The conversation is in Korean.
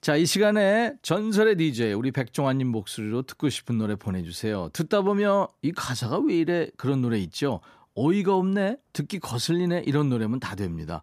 자, 이 시간에 전설의 DJ 우리 백종환님 목소리로 듣고 싶은 노래 보내주세요. 듣다 보면 이 가사가 왜 이래 그런 노래 있죠. 어이가 없네. 듣기 거슬리네 이런 노래면 다 됩니다.